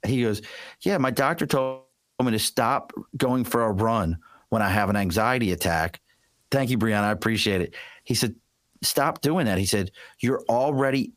He goes. Yeah, my doctor told me to stop going for a run when I have an anxiety attack. Thank you, Brianna. I appreciate it. He said, Stop doing that. He said, You're already